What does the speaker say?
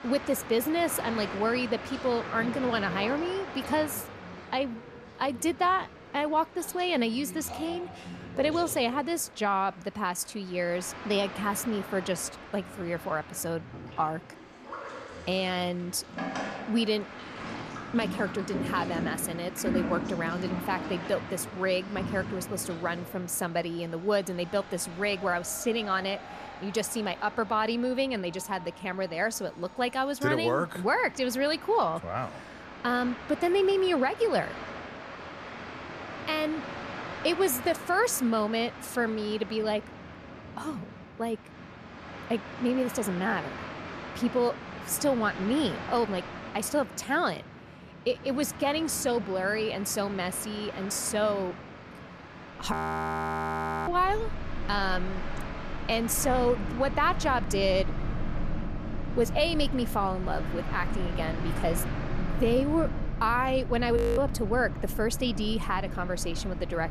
I, with this business i'm like worried that people aren't going to want to hire me because i i did that i walked this way and i use this cane but I will say, I had this job the past two years. They had cast me for just like three or four episode arc. And we didn't, my character didn't have MS in it. So they worked around it. In fact, they built this rig. My character was supposed to run from somebody in the woods. And they built this rig where I was sitting on it. You just see my upper body moving. And they just had the camera there. So it looked like I was Did running. It, work? it worked. It was really cool. Wow. Um. But then they made me a regular. And. It was the first moment for me to be like, oh, like, like maybe this doesn't matter. People still want me. Oh, I'm like I still have talent. It, it was getting so blurry and so messy and so heartbreaking while. Um, and so, what that job did was a make me fall in love with acting again because they were i when i would show up to work the first ad had a conversation with the